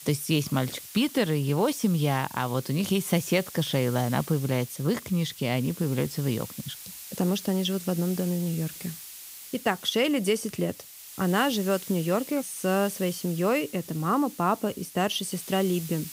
То есть есть мальчик Питер и его семья, а вот у них есть соседка Шейла, она появляется в их книжке, а они появляются в ее книжке. Потому что они живут в одном доме в Нью-Йорке. Итак, Шейла 10 лет. Она живет в Нью-Йорке со своей семьей. Это мама, папа и старшая сестра Либи